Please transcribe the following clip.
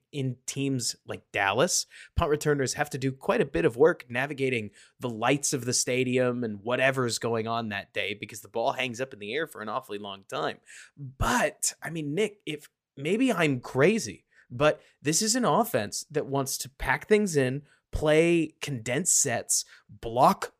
in teams like Dallas, punt returners have to do quite a bit of work navigating the lights of the stadium and whatever's going on that day because the ball hangs up in the air for an awfully long time. But I mean, Nick, if maybe I'm crazy. But this is an offense that wants to pack things in, play condensed sets, block